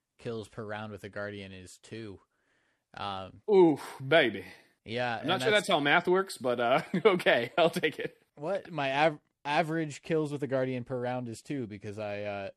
kills per round with a Guardian is two. Um, Ooh, baby. Yeah. I'm not sure that's, that's how math works, but uh, okay. I'll take it. What? My av- average kills with a Guardian per round is two because I uh,